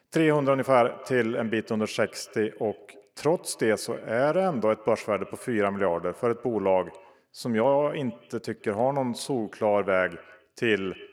300 ungefär till en bit under 60 och trots det så är det ändå ett börsvärde på 4 miljarder. för ett bolag som jag inte tycker har någon solklar väg till